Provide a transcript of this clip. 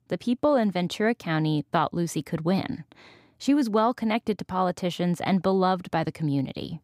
the people in Ventura County thought Lucy could win she was well connected to politicians and beloved by the community.